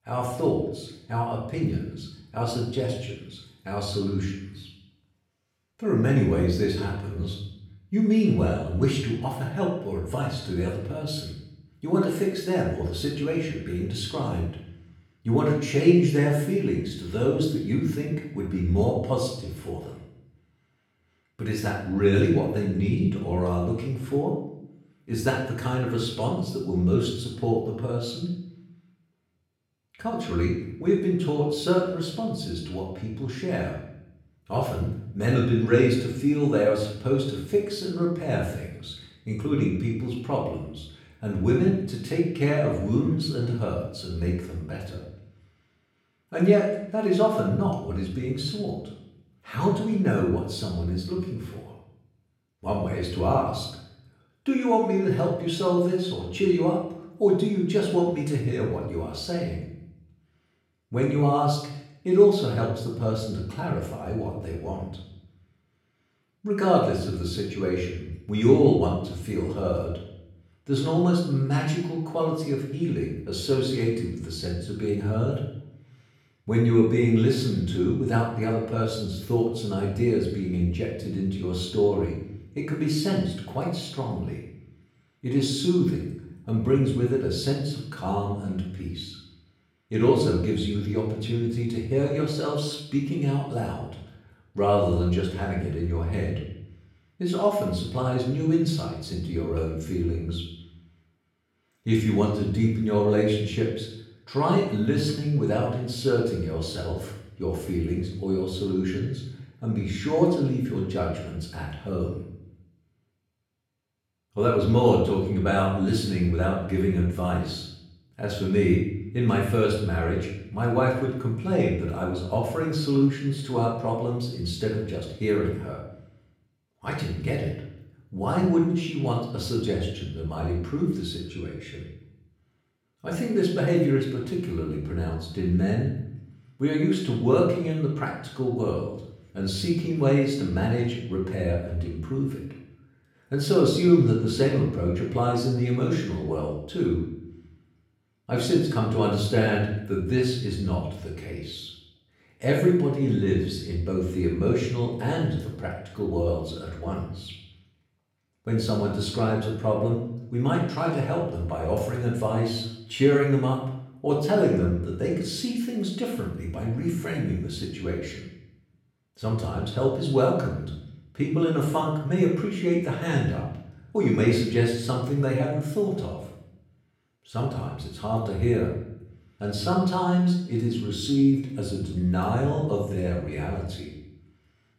our thoughts, our opinions, our suggestions, our solutions. There are many ways this happens. You mean well and wish to offer help or advice to the other person. You want to fix them or the situation being described. You want to change their feelings to those that you think would be more positive for them. But is that really what they need or are looking for? Is that the kind of response that will most support the person? Culturally, we have been taught certain responses to what people share. Often, men have been raised to feel they are supposed to fix and repair things, including people's problems, and women to take care of wounds and hurts and make them better. And yet, that is often not what is being sought. How do we know what someone is looking for? One way is to ask, Do you want me to help you solve this or cheer you up, or do you just want me to hear what you are saying? When you ask, it also helps the person to clarify what they want. Regardless of the situation, we all want to feel heard. There's an almost magical quality of healing associated with the sense of being heard. When you are being listened to without the other person's thoughts and ideas being injected into your story, it can be sensed quite strongly. It is soothing and brings with it a sense of calm and peace. It also gives you the opportunity to hear yourself speaking out loud, rather than just having it in your head. This often supplies new insights into your own feelings. If you want to deepen your relationships, try listening without inserting yourself, your feelings, or your solutions, and be sure to leave your judgments at home. Well, that was Maud talking about listening without giving advice. As for me, in my first marriage, my wife would complain that I was offering solutions to our problems instead of just hearing her. I didn't get it. Why wouldn't she want a suggestion that might improve the situation? I think this behavior is particularly pronounced in men. We are used to working in the practical world and seeking ways to manage, repair and improve it. And so assume that the same approach applies in the emotional world too. I've since come to understand that this is not the case. Everybody lives in both the emotional and the practical worlds at once. When someone describes a problem, we might try to help them by offering advice, cheering them up, or telling them that they could see things differently by reframing the situation. Sometimes help is welcomed. People in a funk may appreciate the hand up, or you may suggest something they hadn't thought of. Sometimes it's hard to hear. And sometimes it is received as a denial of their reality.